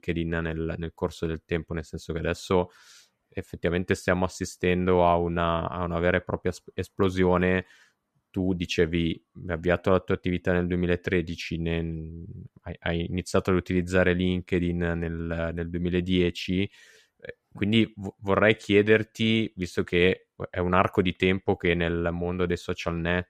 nel, nel corso del tempo, nel senso che adesso effettivamente stiamo assistendo a una, a una vera e propria esplosione. Tu dicevi, hai avviato la tua attività nel 2013, nel, hai, hai iniziato ad utilizzare LinkedIn nel, nel 2010, quindi vorrei chiederti, visto che è un arco di tempo che nel mondo dei social